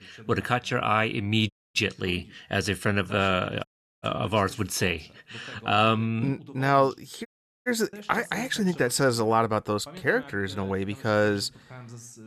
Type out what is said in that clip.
would have caught your eye immediately, as a friend of uh, of ours would say. Um, now, here is—I actually think that says a lot about those characters in a way, because